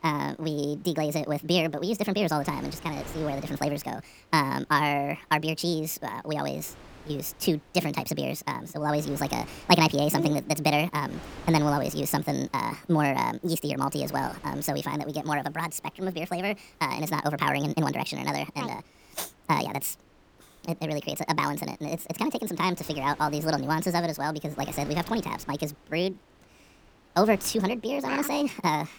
we deglaze it with beer but we use different beers all the time and just kind of see where the different flavors go um, our our beer cheese uh, we always use two different types of beers um, so we'll always use like a like an ipa something mm-hmm. that that's bitter um, and then we'll always use something uh, more um, yeasty or malty as well. Um, so we find that we get more of a broad spectrum of beer flavor, uh, and it's not overpowering in, in one direction or another. And right. uh, uh, yeah, that's it. it really creates a, a balance in it, and it's it's kind of taken some time to figure out all these little nuances of it as well. Because, like I said, we have twenty taps. Mike has brewed over two hundred beers. Wow. I want to say. Uh,